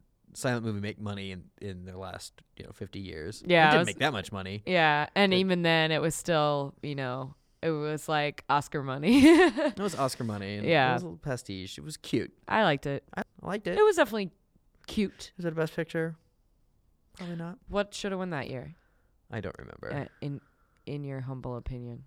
silent movie make money in in their last, you know, fifty years. Yeah. It, it didn't was, make that much money. Yeah. And even then it was still, you know, it was like Oscar money. it was Oscar money. And yeah. It was a little prestige. It was cute. I liked it. I liked it. It was definitely cute. Is it a best picture? Probably not. What should have won that year? I don't remember. Uh, in in your humble opinion